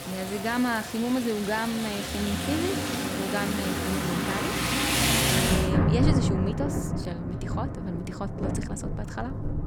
אז זה גם החימום הזה הוא גם חימום פיזי והוא גם חימום מנטלי. יש איזשהו מיתוס של מתיחות אבל מתיחות לא צריך לעשות בהתחלה